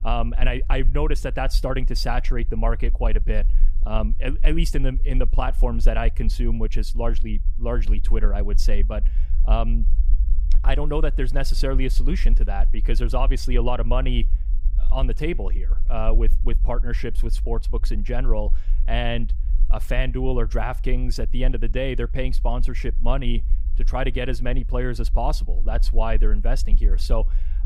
Um, and I, have noticed that that's starting to saturate the market quite a bit um, at, at least in the, in the platforms that I consume, which is largely, largely Twitter, I would say, but um, I don't know that there's necessarily a solution to that because there's obviously a lot of money on the table here uh, with with partnerships with sports books in general and a FanDuel or DraftKings. At the end of the day, they're paying sponsorship money to try to get as many players as possible. That's why they're investing here. So I,